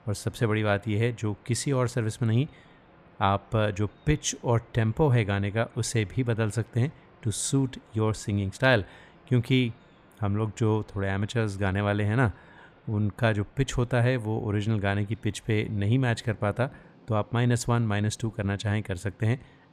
और सबसे बड़ी बात यह है जो किसी और सर्विस में नहीं आप जो पिच और टेम्पो है गाने का उसे भी बदल सकते हैं to suit your singing style क्योंकि हम लोग जो थोड़े एमेचर्स गाने वाले हैं ना उनका जो पिच होता है वो ओरिजिनल गाने की पिच पे नहीं मैच कर पाता तो आप माइनस वन माइनस टू करना चाहें कर सकते हैं